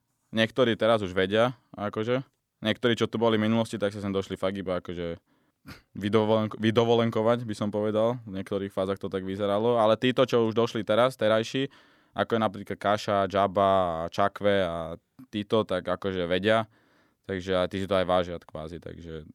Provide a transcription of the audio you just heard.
niektorí teraz už vedia, akože. Niektorí, čo tu boli v minulosti, tak sa sem došli fakt iba akože vydovolenkovať, vidovolenko- by som povedal. V niektorých fázach to tak vyzeralo. Ale títo, čo už došli teraz, terajší, ako je napríklad Kaša, Džaba, Čakve a títo, tak akože vedia. Takže aj tí si to aj vážia, kvázi. Takže...